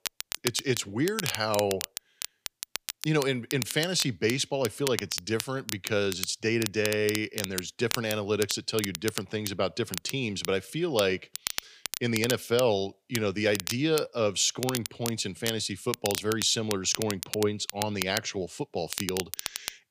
it's it's weird how, you know, in, in fantasy baseball, I feel like it's different because it's day-to-day and there's different analytics that tell you different things about different teams. But I feel like in the NFL, you know, the idea of scoring points in fantasy football is very similar to scoring points on the actual football field.